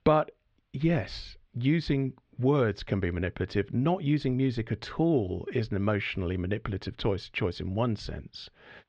but yes, using. Words can be manipulative. Not using music at all is an emotionally manipulative choice. Choice in one sense,